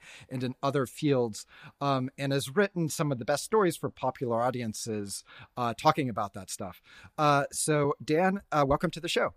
and in other fields, um, and has written some of the best stories for popular audiences uh, talking about that stuff. Uh, so, Dan, uh, welcome to the show.